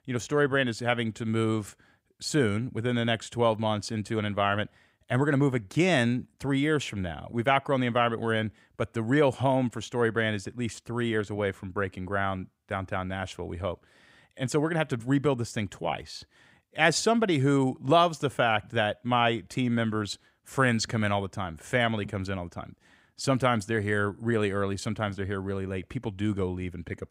you know, Storybrand is having to move soon within the next 12 months into an environment and we're gonna move again three years from now. We've outgrown the environment we're in, but the real home for Storybrand is at least three years away from breaking ground downtown Nashville, we hope. And so we're gonna to have to rebuild this thing twice. As somebody who loves the fact that my team members' friends come in all the time, family comes in all the time. Sometimes they're here really early, sometimes they're here really late. People do go leave and pick up